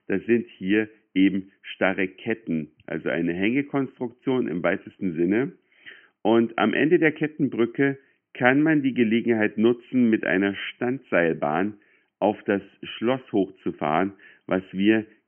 das sind hier eben starre Ketten, also eine Hängekonstruktion im weitesten Sinne. Und am Ende der Kettenbrücke kann man die Gelegenheit nutzen, mit einer Standseilbahn auf das Schloss hochzufahren, was wir